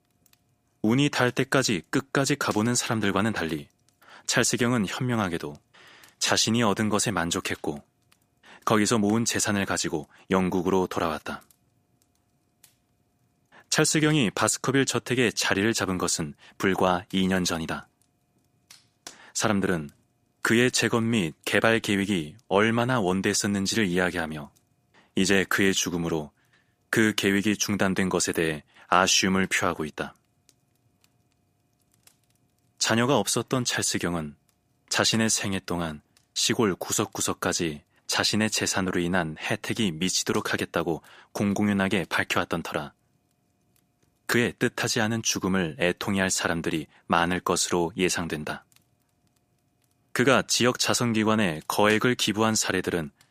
운이 닿을 때까지 끝까지 가보는 사람들과는 달리 찰스경은 현명하게도 자신이 얻은 것에 만족했고 거기서 모은 재산을 가지고 영국으로 돌아왔다. 찰스경이 바스커빌 저택에 자리를 잡은 것은 불과 2년 전이다. 사람들은 그의 재건 및 개발 계획이 얼마나 원대했었는지를 이야기하며, 이제 그의 죽음으로 그 계획이 중단된 것에 대해 아쉬움을 표하고 있다. 자녀가 없었던 찰스경은 자신의 생애 동안 시골 구석구석까지 자신의 재산으로 인한 혜택이 미치도록 하겠다고 공공연하게 밝혀왔던 터라, 그의 뜻하지 않은 죽음을 애통해 할 사람들이 많을 것으로 예상된다. 그가 지역 자선기관에 거액을 기부한 사례들은